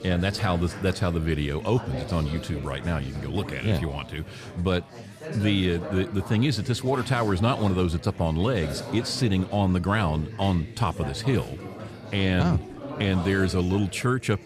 and that's how this that's how the video opens it's on YouTube right now you can go look at it yeah. if you want to but the uh, the the thing is that this water tower is not one of those that's up on legs it's sitting on the ground on top of this hill and wow and there's a little church up